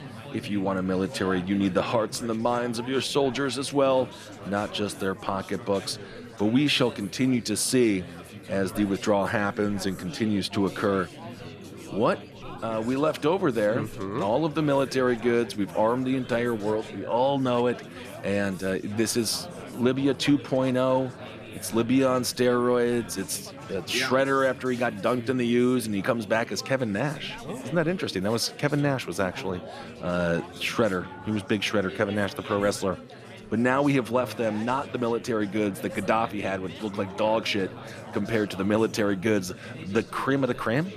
if you want a military you need the hearts and the minds of your soldiers as well not just their pocketbooks but we shall continue to see as the withdrawal happens and continues to occur what uh, we left over there mm-hmm. all of the military goods. We've armed the entire world. We all know it, and uh, this is Libya 2.0. It's Libya on steroids. It's, it's yeah. Shredder after he got dunked in the U.S. and he comes back as Kevin Nash. Isn't that interesting? That was Kevin Nash was actually uh, Shredder. He was Big Shredder, Kevin Nash, the pro wrestler. But now we have left them not the military goods that Gaddafi had, which looked like dog shit compared to the military goods, the cream of the cream.